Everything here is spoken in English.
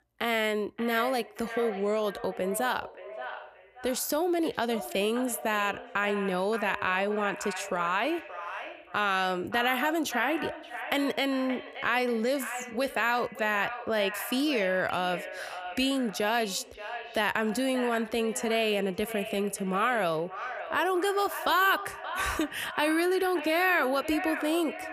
and now like the whole world opens up. there's so many other things that I know that I want to try um, that I haven't tried yet and and I live without that like fear of being judged that I'm doing one thing today and a different thing tomorrow. I don't give a fuck. I really don't care what people think